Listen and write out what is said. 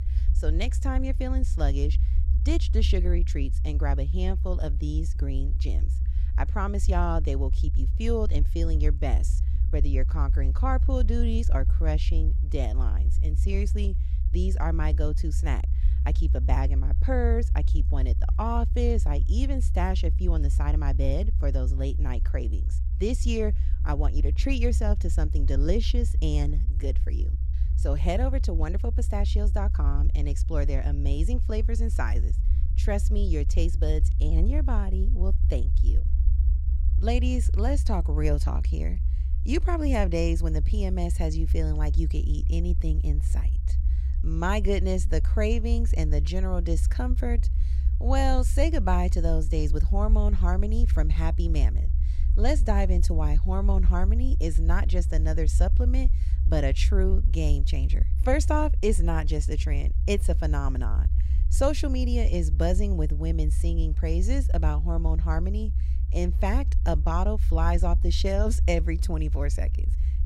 So, next time you're feeling sluggish, ditch the sugary treats and grab a handful of these green gems. I promise y'all they will keep you fueled and feeling your best, whether you're conquering carpool duties or crushing deadlines. And seriously, these are my go-to snack. I keep a bag in my purse, I keep one at the office, I even stash a few on the side of my bed for those late night cravings. This year, I want you to treat yourself to something delicious and good for you. So head over to wonderfulpistachios.com and explore their amazing flavors and sizes. Trust me, your taste buds and your body will thank you. Ladies, let's talk real talk here. You probably have days when the PMS has you feeling like you could eat anything in sight. My goodness, the cravings and the general discomfort. Well, say goodbye to those days with Hormone Harmony from Happy Mammoth. Let's dive into why Hormone Harmony is not just another supplement, but a true game changer. First off, it's not just a trend, it's a phenomenon. Social media is buzzing with women singing praises about Hormone Harmony. In fact, a bottle flies off the shelves every 24 seconds.